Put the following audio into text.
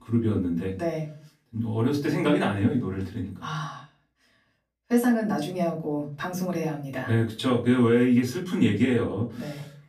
그룹이었는데 네. 어렸을 때 생각이 나네요 이 노래를 들으니까. 아, 회상은 나중에 하고 방송을 해야 합니다. 네, 그렇죠. 그게왜 이게 슬픈 얘기예요? 네.